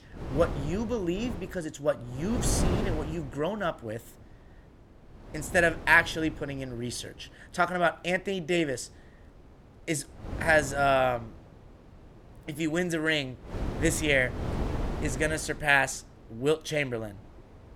What you believe because it's what you've seen and what you've grown up with, instead of actually putting in research. Talking about Anthony Davis is has um, if he wins a ring this year is gonna surpass Wilt Chamberlain